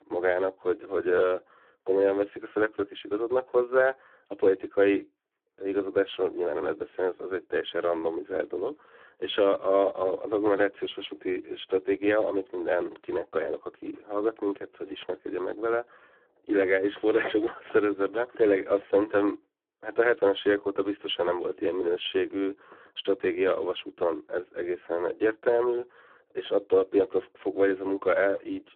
magának, hogy, hogy komolyan veszik a szereplők és igazodnak hozzá. A politikai igazodásról nyilván nem lehet beszélni, ez egy teljesen randomizált dolog. És a, a, az agglomerációs vasúti stratégia, amit mindenkinek ajánlok, aki hallgat minket, hogy ismerkedje meg vele illegális forrásokból szerezze be. Tényleg azt szerintem, hát a 70-es évek óta biztosan nem volt ilyen minőségű stratégia a vasúton, ez egészen egyértelmű, és attól a pillanatól fogva, ez a munka el, így